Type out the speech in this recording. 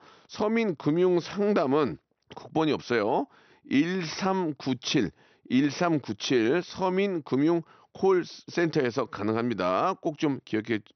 서민금융 상담은 국번이 없어요. 1397 1397 서민금융 콜센터에서 가능합니다. 꼭좀 기억해